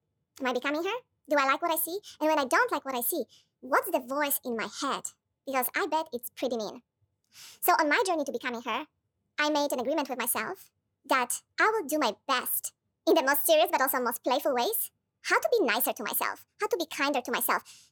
Am I becoming her? Do I like what I see? And when I don't like what I see, what's the voice in my head? Because I bet it's pretty mean. So, on my journey to becoming her, I made an agreement with myself that I will do my best in the most serious, but also most playful ways how to be nicer to myself, how to be kinder to myself.